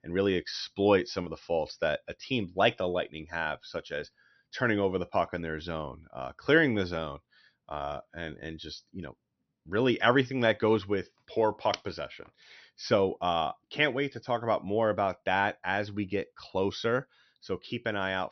and really exploit some of the faults that a team like the Lightning have, such as turning over the puck in their zone, uh, clearing the zone, uh, and and just you know. Really, everything that goes with poor puck possession. So, uh, can't wait to talk about more about that as we get closer. So, keep an eye